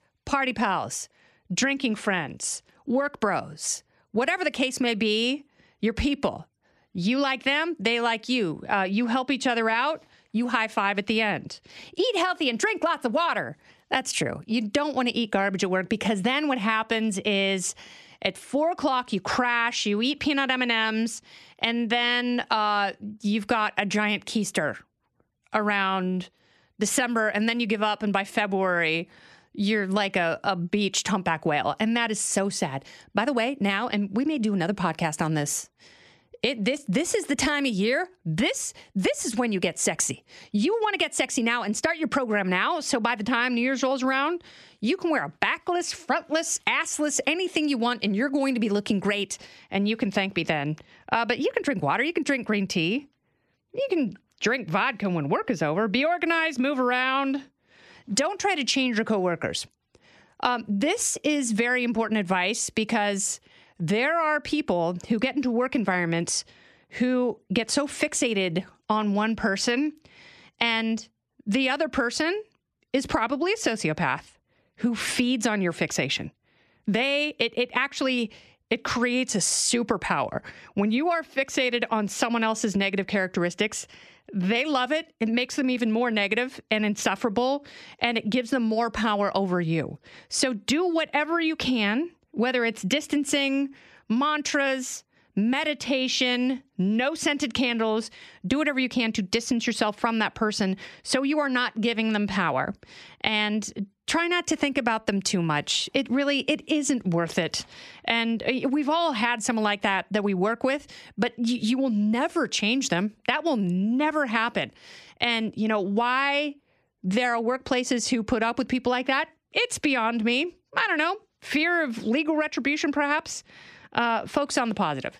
party pals, drinking friends, work bros, whatever the case may be, your people. You like them, they like you. Uh, you help each other out, you high five at the end. Eat healthy and drink lots of water. That's true. You don't want to eat garbage at work because then what happens is at four o'clock you crash you eat peanut m&ms and then uh, you've got a giant keister around december and then you give up and by february you're like a, a beach humpback whale and that is so sad by the way now and we may do another podcast on this it, this this is the time of year This this is when you get sexy you want to get sexy now and start your program now so by the time new year's rolls around you can wear a backless, frontless, assless, anything you want, and you're going to be looking great. And you can thank me then. Uh, but you can drink water. You can drink green tea. You can drink vodka when work is over. Be organized, move around. Don't try to change your coworkers. Um, this is very important advice because there are people who get into work environments who get so fixated on one person, and the other person is probably a sociopath who feeds on your fixation they it, it actually it creates a superpower when you are fixated on someone else's negative characteristics they love it it makes them even more negative and insufferable and it gives them more power over you so do whatever you can whether it's distancing mantras meditation no scented candles do whatever you can to distance yourself from that person so you are not giving them power and try not to think about them too much it really it isn't worth it and we've all had someone like that that we work with but y- you will never change them that will never happen and you know why there are workplaces who put up with people like that it's beyond me i don't know fear of legal retribution perhaps uh, focus on the positive